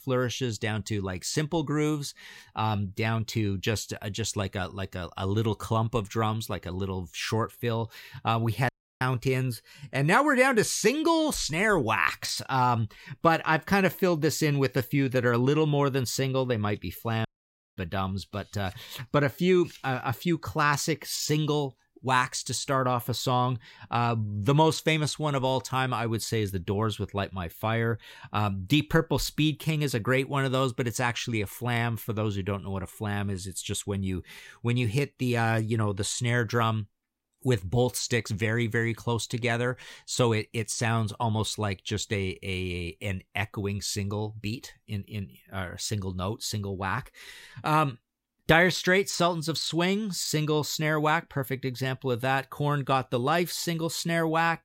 down to like simple grooves um, down to just uh, just like a like a, a little clump of drums like a little short fill uh, we had count ins and now we're down to single snare wax um, but I've kind of filled this in with a few that are a little more than single they might be flams bedums but uh, but a few uh, a few classic single wax to start off a song. Uh, the most famous one of all time, I would say is the doors with light my fire. Um, deep purple speed King is a great one of those, but it's actually a flam for those who don't know what a flam is. It's just when you, when you hit the, uh, you know, the snare drum with both sticks, very, very close together. So it, it sounds almost like just a, a, an echoing single beat in, in a uh, single note, single whack. Um, Dire Straits Sultans of Swing single snare whack perfect example of that Korn got the life single snare whack